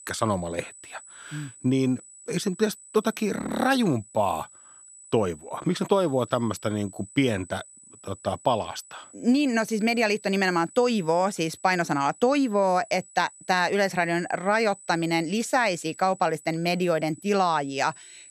sanomalehtiä, hmm. niin ei sen pitäisi tuotakin rajumpaa toivoa. Miksi se toivoa tämmöistä niin kuin pientä palasta. Niin, no siis Medialiitto nimenomaan toivoo, siis painosanalla toivoo, että tämä yleisradion rajoittaminen lisäisi kaupallisten medioiden tilaajia